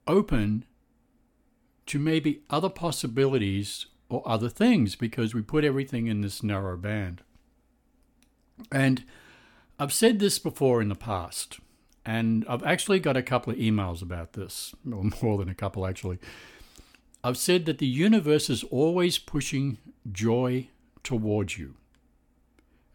open to maybe other possibilities. Or other things because we put everything in this narrow band. And I've said this before in the past, and I've actually got a couple of emails about this, or more than a couple actually. I've said that the universe is always pushing joy towards you.